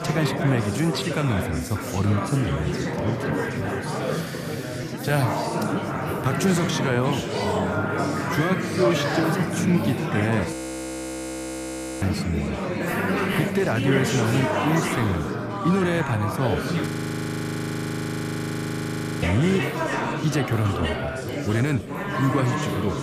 체간식품의 기준, 칠감농산에서 얼음찬 냉면 세트를 드립니다. 자, 박준석 씨가요, 어, 중학교 시절 사춘기 때 방에만 있었는데, 그때 라디오에서 나오는 일생을, 이 노래에 반해서 학생이 이제 결혼도 하고, 올해는 육아휴직으로